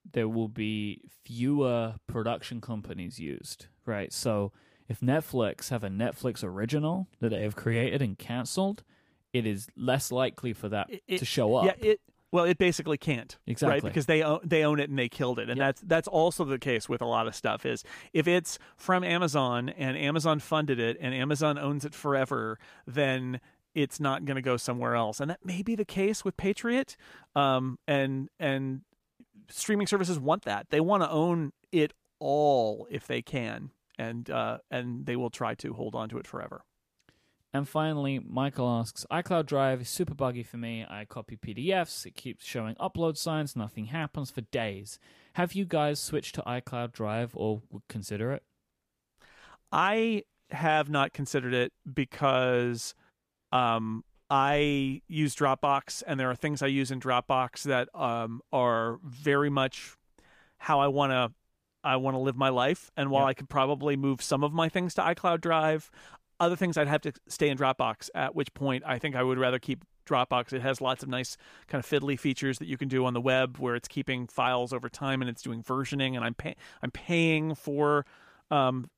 there will be fewer production companies used, right? So, if Netflix have a Netflix original that they have created and cancelled, it is less likely for that it, to show up. Yeah, it well, it basically can't exactly right? because they own, they own it and they killed it, and yep. that's that's also the case with a lot of stuff. Is if it's from Amazon and Amazon funded it and Amazon owns it forever, then. It's not going to go somewhere else, and that may be the case with Patriot. Um, and and streaming services want that; they want to own it all if they can, and uh, and they will try to hold on to it forever. And finally, Michael asks: iCloud Drive is super buggy for me. I copy PDFs; it keeps showing upload signs, nothing happens for days. Have you guys switched to iCloud Drive, or would consider it? I have not considered it because. Um I use Dropbox and there are things I use in Dropbox that um, are very much how I want I want to live my life and while yeah. I could probably move some of my things to iCloud Drive, other things I'd have to stay in Dropbox at which point I think I would rather keep Dropbox. It has lots of nice kind of fiddly features that you can do on the web where it's keeping files over time and it's doing versioning and I'm pay- I'm paying for. Um,